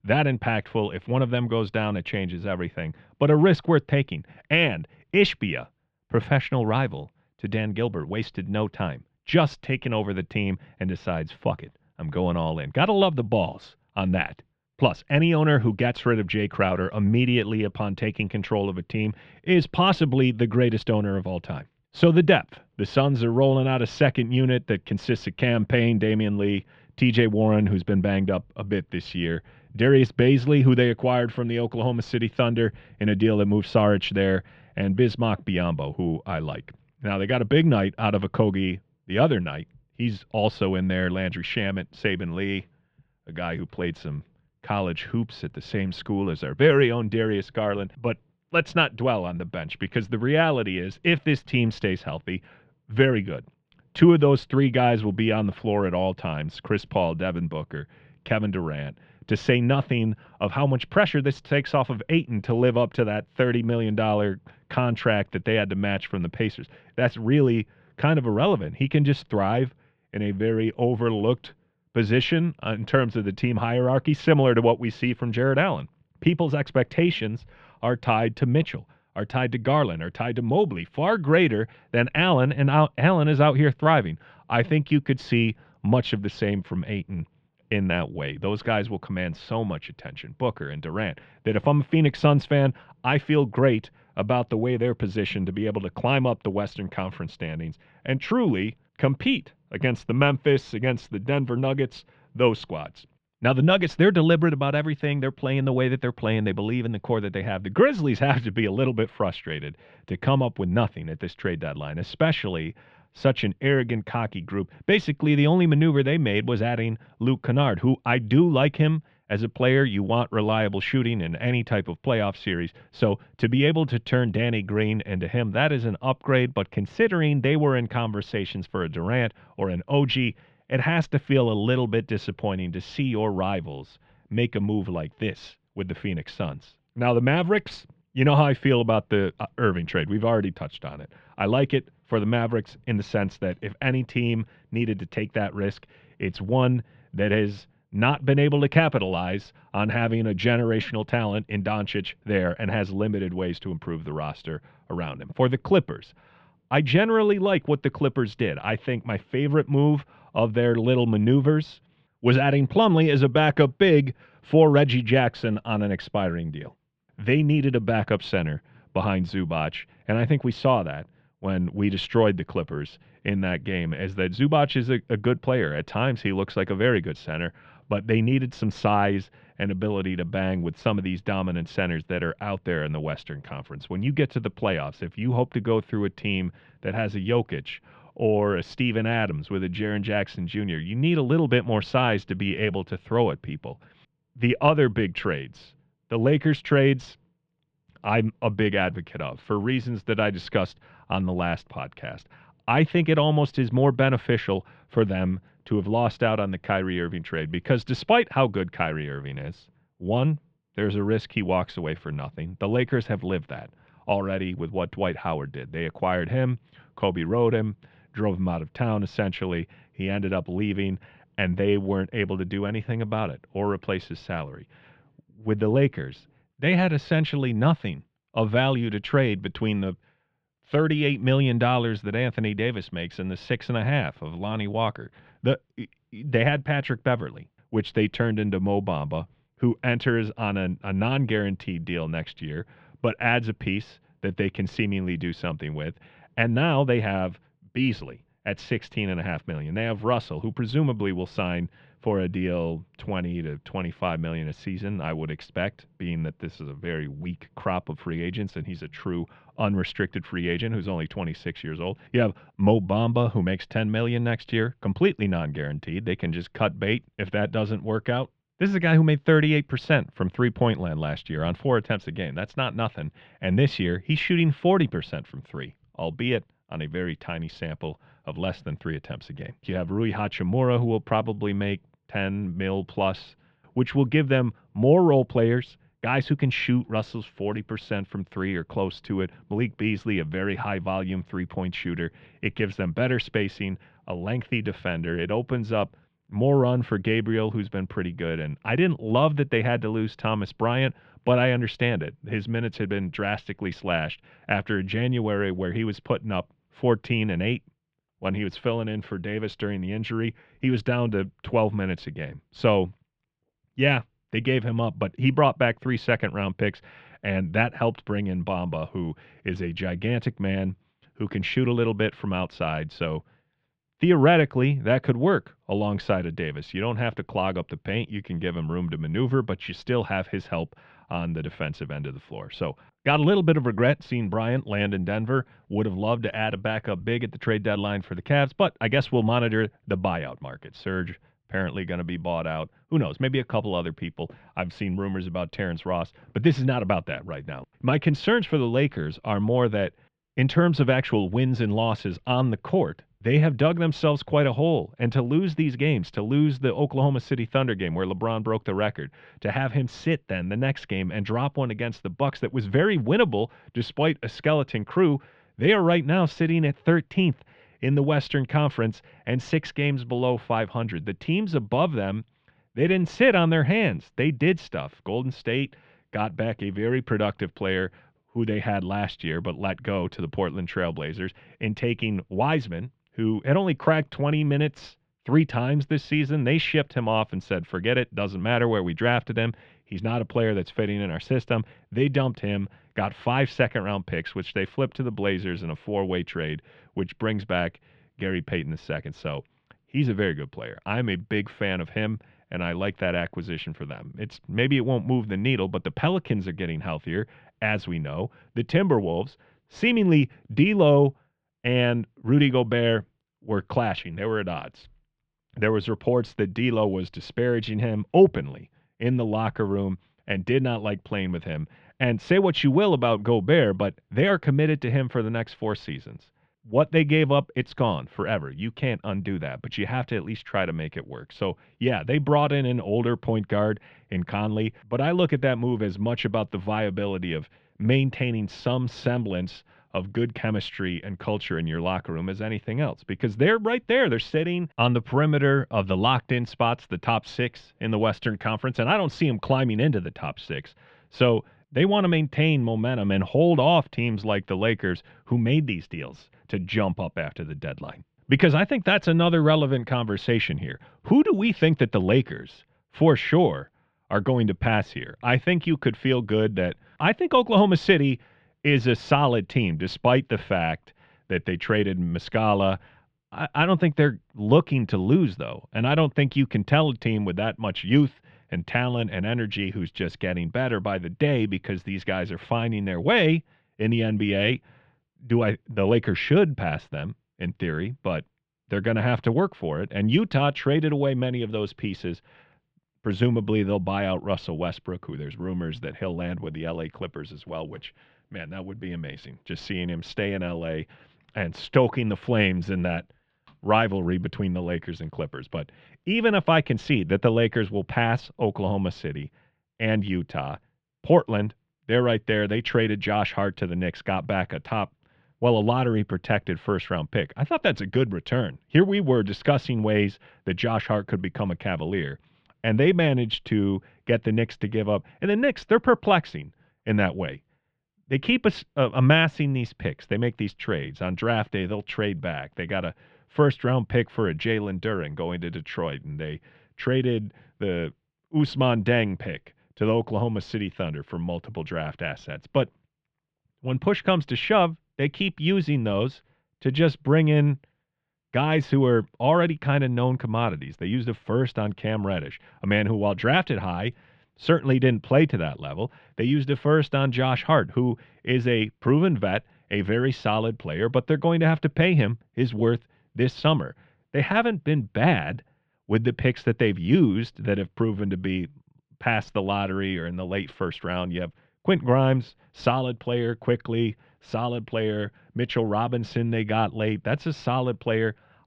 that impactful. If one of them goes down, it changes everything, but a risk worth taking. And Ishbia, professional rival to Dan Gilbert, wasted no time just taking over the team and decides, fuck it, I'm going all in. Got to love the balls on that. Plus, any owner who gets rid of Jay Crowder immediately upon taking control of a team is possibly the greatest owner of all time. So the depth. The Suns are rolling out a second unit that consists of Campaign, Damian Lee, TJ Warren, who's been banged up a bit this year. Darius Baisley, who they acquired from the Oklahoma City Thunder in a deal that moved Saric there, and Bismarck Biambo, who I like. Now they got a big night out of a Kogi the other night. He's also in there, Landry Shamit, Saban Lee, a guy who played some college hoops at the same school as our very own Darius Garland, but Let's not dwell on the bench because the reality is, if this team stays healthy, very good. Two of those three guys will be on the floor at all times Chris Paul, Devin Booker, Kevin Durant, to say nothing of how much pressure this takes off of Ayton to live up to that $30 million contract that they had to match from the Pacers. That's really kind of irrelevant. He can just thrive in a very overlooked position in terms of the team hierarchy, similar to what we see from Jared Allen. People's expectations are tied to Mitchell, are tied to Garland, are tied to Mobley, far greater than Allen, and out, Allen is out here thriving. I think you could see much of the same from Ayton in that way. Those guys will command so much attention, Booker and Durant, that if I'm a Phoenix Suns fan, I feel great about the way they're positioned to be able to climb up the Western Conference standings and truly compete against the Memphis, against the Denver Nuggets, those squads. Now, the Nuggets, they're deliberate about everything. They're playing the way that they're playing. They believe in the core that they have. The Grizzlies have to be a little bit frustrated to come up with nothing at this trade deadline, especially such an arrogant, cocky group. Basically, the only maneuver they made was adding Luke Kennard, who I do like him as a player. You want reliable shooting in any type of playoff series. So to be able to turn Danny Green into him, that is an upgrade. But considering they were in conversations for a Durant or an OG, it has to feel a little bit disappointing to see your rivals make a move like this with the Phoenix Suns. Now, the Mavericks, you know how I feel about the Irving trade. We've already touched on it. I like it for the Mavericks in the sense that if any team needed to take that risk, it's one that has not been able to capitalize on having a generational talent in Doncic there and has limited ways to improve the roster around him. For the Clippers, I generally like what the Clippers did. I think my favorite move of their little maneuvers was adding Plumlee as a backup big for Reggie Jackson on an expiring deal. They needed a backup center behind Zubach, and I think we saw that when we destroyed the Clippers in that game, is that Zubach is a, a good player. At times, he looks like a very good center, but they needed some size and ability to bang with some of these dominant centers that are out there in the Western Conference. When you get to the playoffs, if you hope to go through a team that has a Jokic or a Steven Adams with a Jaron Jackson Jr., you need a little bit more size to be able to throw at people. The other big trades, the Lakers trades, I'm a big advocate of for reasons that I discussed on the last podcast. I think it almost is more beneficial for them to have lost out on the Kyrie Irving trade because, despite how good Kyrie Irving is, one, there's a risk he walks away for nothing. The Lakers have lived that already with what Dwight Howard did. They acquired him, Kobe rode him, drove him out of town, essentially. He ended up leaving, and they weren't able to do anything about it or replace his salary. With the Lakers, they had essentially nothing of value to trade between the $38 million that Anthony Davis makes in the six and a half of Lonnie Walker. The, they had Patrick Beverly, which they turned into Mo Bamba, who enters on a, a non guaranteed deal next year, but adds a piece that they can seemingly do something with. And now they have Beasley. At 16.5 million. They have Russell, who presumably will sign for a deal 20 to 25 million a season, I would expect, being that this is a very weak crop of free agents and he's a true unrestricted free agent who's only 26 years old. You have Mobamba, who makes 10 million next year, completely non guaranteed. They can just cut bait if that doesn't work out. This is a guy who made 38% from three point land last year on four attempts a game. That's not nothing. And this year, he's shooting 40% from three, albeit. On a very tiny sample of less than three attempts a game. You have Rui Hachimura, who will probably make 10 mil plus, which will give them more role players, guys who can shoot Russell's 40% from three or close to it. Malik Beasley, a very high volume three point shooter. It gives them better spacing, a lengthy defender. It opens up more run for Gabriel, who's been pretty good. And I didn't love that they had to lose Thomas Bryant, but I understand it. His minutes had been drastically slashed after a January where he was putting up. 14 and 8 when he was filling in for Davis during the injury. He was down to 12 minutes a game. So, yeah, they gave him up, but he brought back three second round picks, and that helped bring in Bamba, who is a gigantic man who can shoot a little bit from outside. So, Theoretically, that could work alongside of Davis. You don't have to clog up the paint. You can give him room to maneuver, but you still have his help on the defensive end of the floor. So got a little bit of regret seeing Bryant land in Denver. Would have loved to add a backup big at the trade deadline for the Cavs, but I guess we'll monitor the buyout market. Serge apparently gonna be bought out. Who knows? Maybe a couple other people. I've seen rumors about Terrence Ross, but this is not about that right now. My concerns for the Lakers are more that in terms of actual wins and losses on the court. They have dug themselves quite a hole. And to lose these games, to lose the Oklahoma City Thunder game where LeBron broke the record, to have him sit then the next game and drop one against the Bucs that was very winnable despite a skeleton crew, they are right now sitting at 13th in the Western Conference and six games below 500. The teams above them, they didn't sit on their hands. They did stuff. Golden State got back a very productive player who they had last year but let go to the Portland Trailblazers in taking Wiseman. Who had only cracked 20 minutes three times this season? They shipped him off and said, "Forget it. Doesn't matter where we drafted him. He's not a player that's fitting in our system." They dumped him, got five second-round picks, which they flipped to the Blazers in a four-way trade, which brings back Gary Payton second. So he's a very good player. I'm a big fan of him, and I like that acquisition for them. It's maybe it won't move the needle, but the Pelicans are getting healthier. As we know, the Timberwolves seemingly D'Lo and rudy gobert were clashing they were at odds there was reports that dilo was disparaging him openly in the locker room and did not like playing with him and say what you will about gobert but they are committed to him for the next four seasons what they gave up it's gone forever you can't undo that but you have to at least try to make it work so yeah they brought in an older point guard in conley but i look at that move as much about the viability of maintaining some semblance. Of good chemistry and culture in your locker room as anything else, because they're right there. They're sitting on the perimeter of the locked in spots, the top six in the Western Conference. And I don't see them climbing into the top six. So they want to maintain momentum and hold off teams like the Lakers, who made these deals to jump up after the deadline. Because I think that's another relevant conversation here. Who do we think that the Lakers, for sure, are going to pass here? I think you could feel good that I think Oklahoma City. Is a solid team despite the fact that they traded in Mescala. I, I don't think they're looking to lose though. And I don't think you can tell a team with that much youth and talent and energy who's just getting better by the day because these guys are finding their way in the NBA. Do I the Lakers should pass them in theory, but they're gonna have to work for it. And Utah traded away many of those pieces. Presumably they'll buy out Russell Westbrook, who there's rumors that he'll land with the LA Clippers as well, which Man, that would be amazing. Just seeing him stay in LA and stoking the flames in that rivalry between the Lakers and Clippers. But even if I concede that the Lakers will pass Oklahoma City and Utah, Portland, they're right there. They traded Josh Hart to the Knicks, got back a top, well, a lottery protected first round pick. I thought that's a good return. Here we were discussing ways that Josh Hart could become a cavalier, and they managed to get the Knicks to give up. And the Knicks, they're perplexing in that way. They keep amassing these picks. They make these trades on draft day. They'll trade back. They got a first round pick for a Jalen Durin going to Detroit, and they traded the Usman Dang pick to the Oklahoma City Thunder for multiple draft assets. But when push comes to shove, they keep using those to just bring in guys who are already kind of known commodities. They used a first on Cam Reddish, a man who, while drafted high, Certainly didn't play to that level. They used a first on Josh Hart, who is a proven vet, a very solid player, but they're going to have to pay him his worth this summer. They haven't been bad with the picks that they've used that have proven to be past the lottery or in the late first round. You have Quint Grimes, solid player quickly, solid player. Mitchell Robinson they got late. That's a solid player.